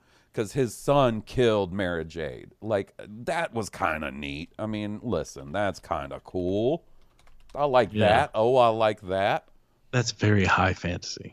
his son killed Mara Jade. Like, that was kind of neat. I mean, listen, that's kind of cool. I like yeah. that. Oh, I like that. That's very high fantasy.